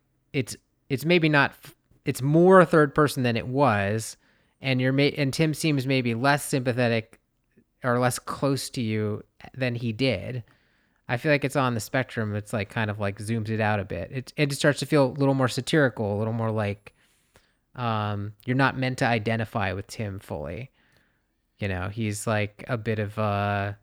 it's it's maybe not it's more third person than it was. And your and Tim seems maybe less sympathetic or less close to you than he did. I feel like it's on the spectrum. It's like kind of like zooms it out a bit. It it starts to feel a little more satirical, a little more like. Um, you're not meant to identify with Tim fully, you know he's like a bit of a